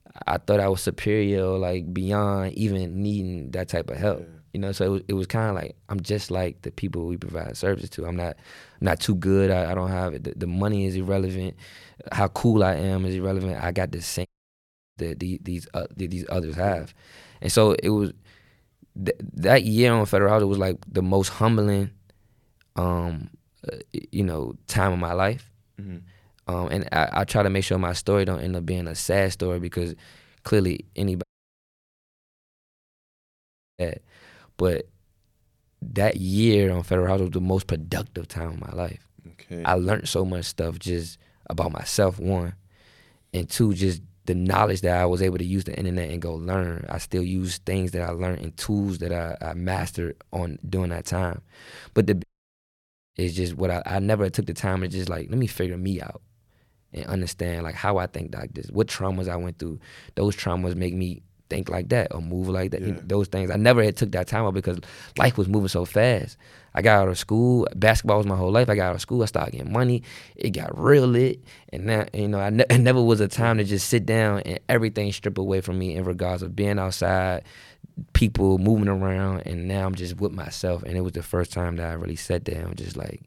i thought i was superior like beyond even needing that type of help you know so it was, it was kind of like i'm just like the people we provide service to i'm not not too good i, I don't have it the, the money is irrelevant how cool i am is irrelevant i got the same that the, these uh, that these others have and so it was th- that year on federal it was like the most humbling um uh, you know, time of my life, mm-hmm. um, and I, I try to make sure my story don't end up being a sad story because clearly anybody sad." But that year on federal house was the most productive time of my life. Okay. I learned so much stuff just about myself, one and two, just the knowledge that I was able to use the internet and go learn. I still use things that I learned and tools that I, I mastered on during that time. But the biggest it's just what I, I never took the time to just like let me figure me out and understand like how i think like this what traumas i went through those traumas make me think like that or move like that yeah. those things i never had took that time out because life was moving so fast i got out of school basketball was my whole life i got out of school i started getting money it got real lit and now you know I ne- it never was a time to just sit down and everything strip away from me in regards of being outside People moving around, and now I'm just with myself. And it was the first time that I really sat down, just like